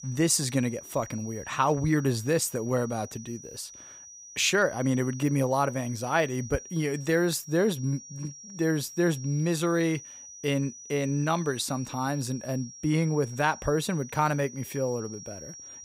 "This is going to get fucking weird." How weird is this that we're about to do this? Sure, I mean it would give me a lot of anxiety, but you know, there's there's there's there's misery in in numbers sometimes, and and being with that person would kind of make me feel a little bit better.